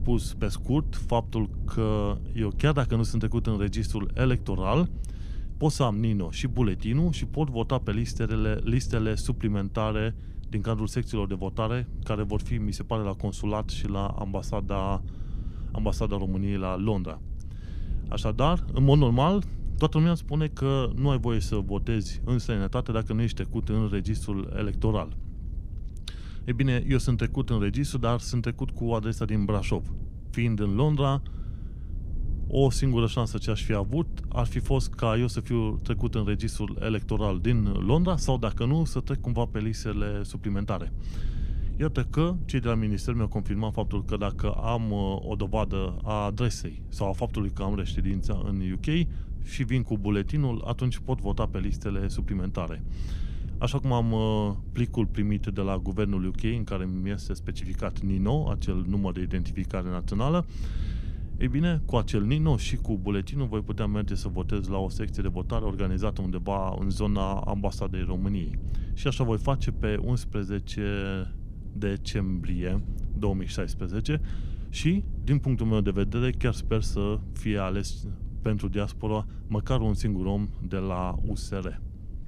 pe scurt faptul că eu, chiar dacă nu sunt trecut în registrul electoral, pot să am Nino și buletinul și pot vota pe listele, listele suplimentare din cadrul secțiilor de votare, care vor fi, mi se pare, la consulat și la ambasada, ambasada României la Londra. Așadar, în mod normal, toată lumea spune că nu ai voie să votezi în sănătate dacă nu ești trecut în registrul electoral. Ei bine, eu sunt trecut în registru, dar sunt trecut cu adresa din Brașov. Fiind în Londra, o singură șansă ce aș fi avut ar fi fost ca eu să fiu trecut în registrul electoral din Londra, sau dacă nu, să trec cumva pe listele suplimentare. Iată că cei de la minister mi-au confirmat faptul că dacă am o dovadă a adresei sau a faptului că am reședința în UK și vin cu buletinul, atunci pot vota pe listele suplimentare. Așa cum am plicul primit de la guvernul UK, în care mi este specificat NINO, acel număr de identificare națională. Ei bine, cu acel Nino și cu buletinul voi putea merge să votez la o secție de votare organizată undeva în zona Ambasadei României. Și așa voi face pe 11 decembrie 2016 și, din punctul meu de vedere, chiar sper să fie ales pentru diaspora măcar un singur om de la USR.